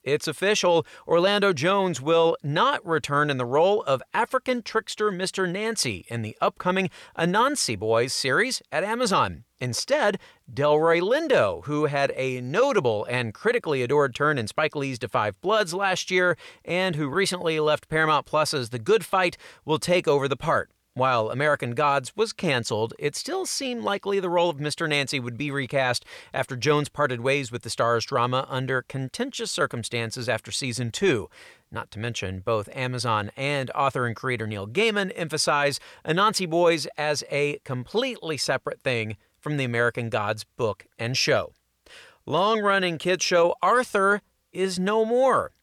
It's official. Orlando Jones will not return in the role of African trickster Mr. Nancy in the upcoming Anansi Boys series at Amazon. Instead, Delroy Lindo, who had a notable and critically adored turn in Spike Lee's Defy Bloods last year and who recently left Paramount Plus's The Good Fight, will take over the part. While American Gods was canceled, it still seemed likely the role of Mr. Nancy would be recast after Jones parted ways with the star's drama under contentious circumstances after season two. Not to mention, both Amazon and author and creator Neil Gaiman emphasize Nancy Boys as a completely separate thing from the American Gods book and show. Long-running kids show Arthur... Is no more.